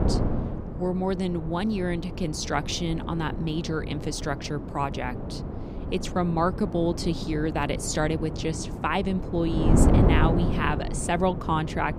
we're more than one year into construction on that major infrastructure project. It's remarkable to hear that it started with just five employees, and now we have several